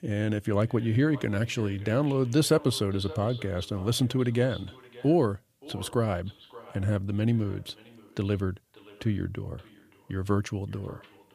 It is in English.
and if you like what you hear you can actually download this episode as a podcast and listen to it again or subscribe and have The Many Moods delivered to your door your virtual door